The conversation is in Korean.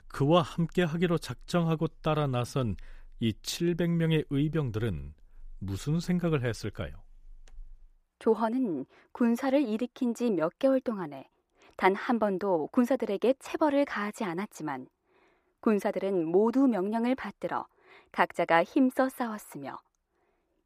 그와 함께 하기로 작정하고 따라 나선 이 700명의 의병들은, 무슨 생각을 했을까요? 조헌은 군사를 일으킨 지몇 개월 동안에 단한 번도 군사들에게 체벌을 가하지 않았지만 군사들은 모두 명령을 받들어 각자가 힘써 싸웠으며